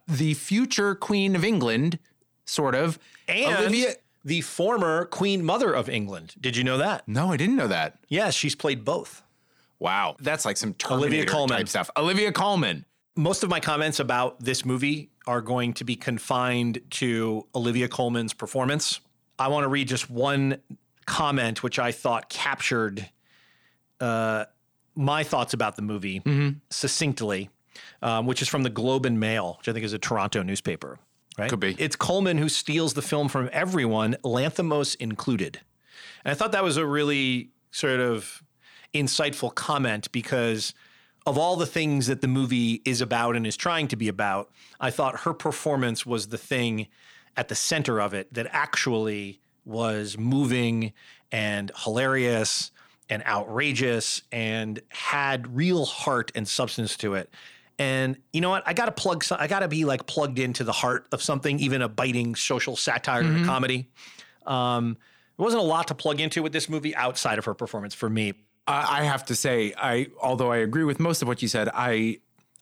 the future Queen of England, sort of, and Olivia- the former Queen Mother of England. Did you know that? No, I didn't know that. Yes, yeah, she's played both. Wow, that's like some Terminator Olivia Colman. type stuff. Olivia Coleman. Most of my comments about this movie are going to be confined to Olivia Coleman's performance. I want to read just one comment which I thought captured uh, my thoughts about the movie mm-hmm. succinctly, um, which is from the Globe and Mail, which I think is a Toronto newspaper. Right? Could be. It's Coleman who steals the film from everyone, Lanthimos included. And I thought that was a really sort of insightful comment because of all the things that the movie is about and is trying to be about i thought her performance was the thing at the center of it that actually was moving and hilarious and outrageous and had real heart and substance to it and you know what i gotta plug i gotta be like plugged into the heart of something even a biting social satire mm-hmm. and a comedy um, there wasn't a lot to plug into with this movie outside of her performance for me I have to say, I although I agree with most of what you said, I